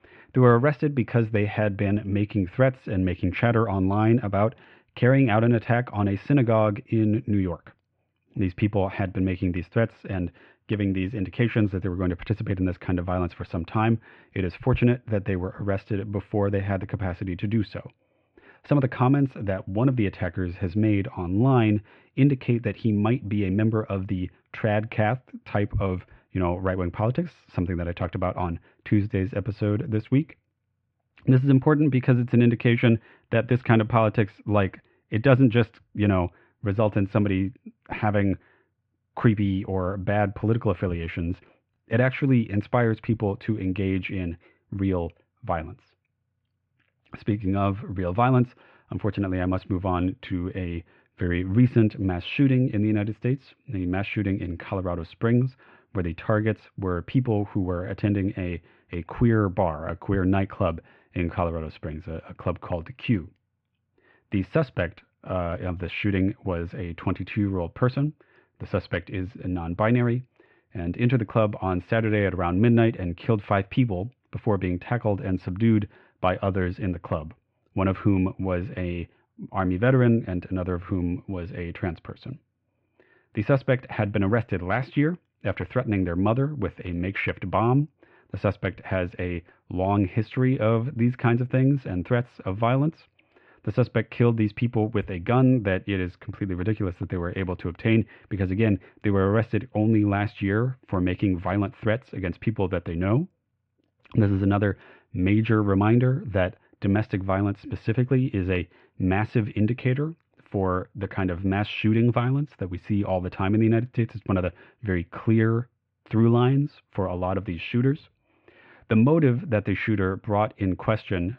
They were arrested because they had been making threats and making chatter online about carrying out an attack on a synagogue in New York. These people had been making these threats and giving these indications that they were going to participate in this kind of violence for some time. It is fortunate that they were arrested before they had the capacity to do so. Some of the comments that one of the attackers has made online indicate that he might be a member of the tradcath type of, you know, right-wing politics, something that I talked about on Tuesday's episode this week this is important because it's an indication that this kind of politics like it doesn't just you know result in somebody having creepy or bad political affiliations it actually inspires people to engage in real violence speaking of real violence unfortunately i must move on to a very recent mass shooting in the united states a mass shooting in colorado springs where the targets were people who were attending a, a queer bar, a queer nightclub in Colorado Springs, a, a club called Q. The suspect uh, of the shooting was a 22 year old person. The suspect is non binary and entered the club on Saturday at around midnight and killed five people before being tackled and subdued by others in the club, one of whom was an army veteran and another of whom was a trans person. The suspect had been arrested last year after threatening their mother with a makeshift bomb. The suspect has a long history of these kinds of things and threats of violence. The suspect killed these people with a gun that it is completely ridiculous that they were able to obtain because, again, they were arrested only last year for making violent threats against people that they know. This is another major reminder that. Domestic violence specifically is a massive indicator for the kind of mass shooting violence that we see all the time in the United States. It's one of the very clear through lines for a lot of these shooters. The motive that the shooter brought in question